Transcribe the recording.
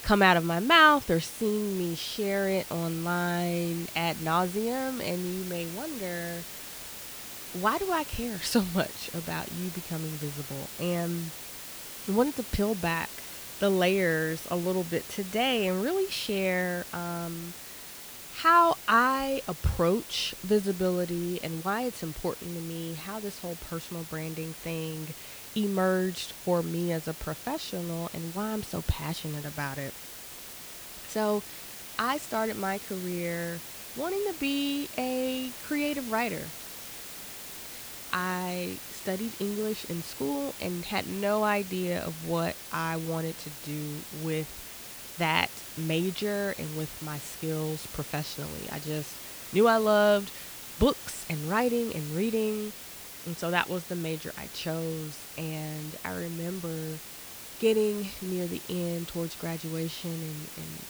come out of my mouth or seen me share it online ad nauseum and you may wonder why do i care so much about you becoming visible and i wanted to peel back the layers a little bit today and really share um, how i approach visibility and why it's important to me how this whole personal branding thing emerged for me as a professional and why i'm so passionate about it so, I started my career wanting to be a creative writer. I studied English in school and had no idea of what I wanted to do with that major and with my skills professionally. I just knew I loved books and writing and reading. And so that was the major I chose. And I remember getting near the end towards graduation and, and